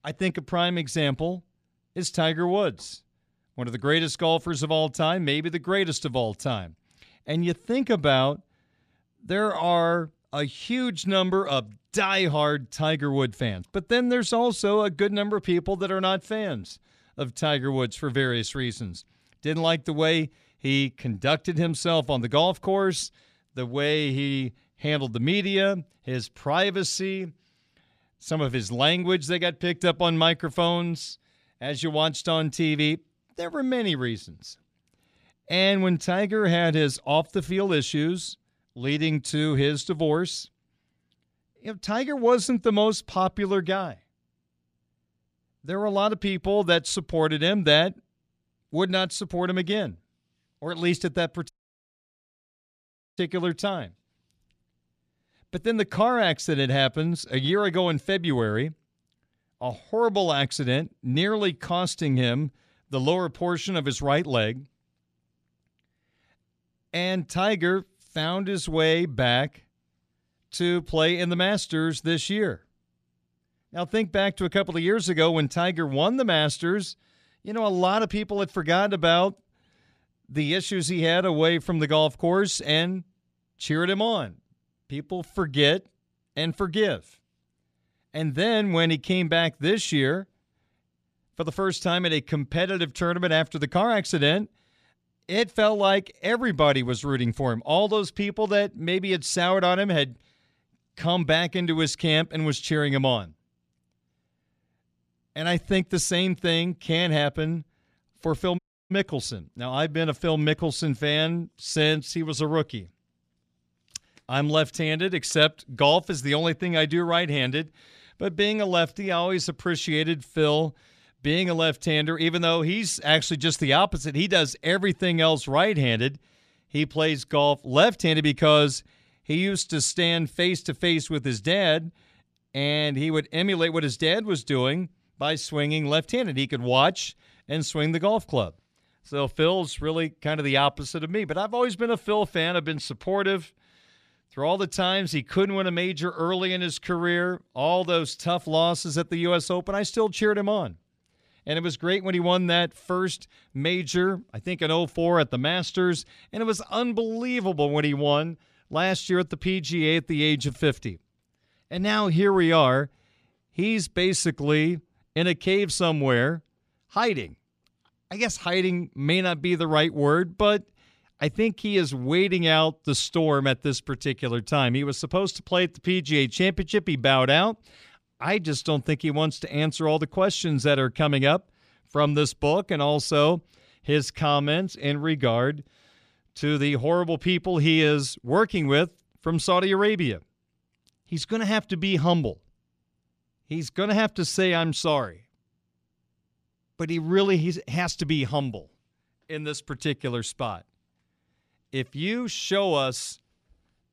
I think a prime example. Is Tiger Woods one of the greatest golfers of all time? Maybe the greatest of all time. And you think about there are a huge number of diehard Tiger Woods fans, but then there's also a good number of people that are not fans of Tiger Woods for various reasons. Didn't like the way he conducted himself on the golf course, the way he handled the media, his privacy, some of his language that got picked up on microphones. As you watched on TV, there were many reasons. And when Tiger had his off the field issues leading to his divorce, you know, Tiger wasn't the most popular guy. There were a lot of people that supported him that would not support him again, or at least at that particular time. But then the car accident happens a year ago in February, a horrible accident nearly costing him. The lower portion of his right leg. And Tiger found his way back to play in the Masters this year. Now, think back to a couple of years ago when Tiger won the Masters. You know, a lot of people had forgotten about the issues he had away from the golf course and cheered him on. People forget and forgive. And then when he came back this year, for the first time at a competitive tournament after the car accident, it felt like everybody was rooting for him. All those people that maybe had soured on him had come back into his camp and was cheering him on. And I think the same thing can happen for Phil Mickelson. Now, I've been a Phil Mickelson fan since he was a rookie. I'm left handed, except golf is the only thing I do right handed. But being a lefty, I always appreciated Phil. Being a left hander, even though he's actually just the opposite, he does everything else right handed. He plays golf left handed because he used to stand face to face with his dad and he would emulate what his dad was doing by swinging left handed. He could watch and swing the golf club. So, Phil's really kind of the opposite of me. But I've always been a Phil fan, I've been supportive through all the times he couldn't win a major early in his career, all those tough losses at the US Open. I still cheered him on and it was great when he won that first major i think an 04 at the masters and it was unbelievable when he won last year at the pga at the age of 50 and now here we are he's basically in a cave somewhere hiding i guess hiding may not be the right word but i think he is waiting out the storm at this particular time he was supposed to play at the pga championship he bowed out I just don't think he wants to answer all the questions that are coming up from this book and also his comments in regard to the horrible people he is working with from Saudi Arabia. He's going to have to be humble. He's going to have to say, I'm sorry. But he really he has to be humble in this particular spot. If you show us